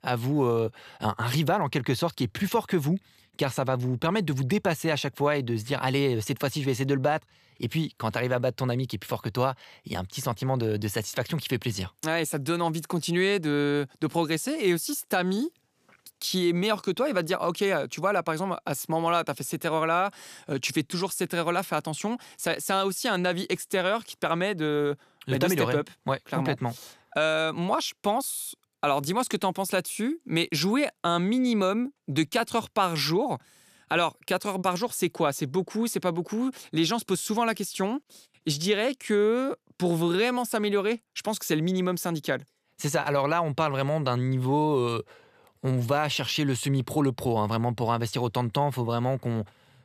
à vous, euh, un, un rival en quelque sorte, qui est plus fort que vous, car ça va vous permettre de vous dépasser à chaque fois et de se dire, allez, cette fois-ci, je vais essayer de le battre. Et puis, quand tu arrives à battre ton ami qui est plus fort que toi, il y a un petit sentiment de, de satisfaction qui fait plaisir. Ouais, et ça te donne envie de continuer, de, de progresser, et aussi cet ami qui est meilleur que toi, il va te dire, ah, ok, tu vois, là, par exemple, à ce moment-là, tu as fait cette erreur-là, euh, tu fais toujours cette erreur-là, fais attention. Ça, ça a aussi un avis extérieur qui te permet de, le bah, de step-up, ouais, complètement. Euh, moi, je pense, alors dis-moi ce que tu en penses là-dessus, mais jouer un minimum de 4 heures par jour. Alors, 4 heures par jour, c'est quoi C'est beaucoup, c'est pas beaucoup Les gens se posent souvent la question. Je dirais que pour vraiment s'améliorer, je pense que c'est le minimum syndical. C'est ça, alors là, on parle vraiment d'un niveau... Euh... On va chercher le semi-pro, le pro. Hein. Vraiment, pour investir autant de temps, il faut vraiment